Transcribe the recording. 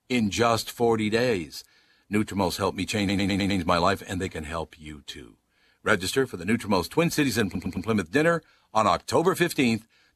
in just forty days. Nutrimost helped me change my life, and they can help you too. Register for the Nutrimos Twin Cities in Plymouth dinner on October 15th.